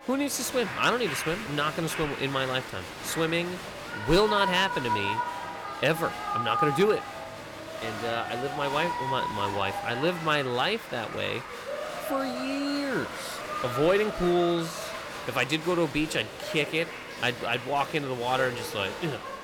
who needs to swim, I don't need to swim, I'm not going to swim in my lifetime, swimming will not happen to me ever, I'm not going to do it, and uh, I lived my wife. Well, my, my! wife. I lived my life that way, for years, avoiding pools. If I did go to a beach, I'd kick it. I'd, I'd walk into the water and just like ugh,